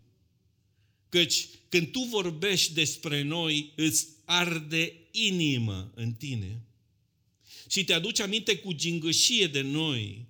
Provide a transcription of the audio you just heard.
căci când tu vorbești despre noi îți arde inima în tine și te aduci aminte cu gingășie de noi.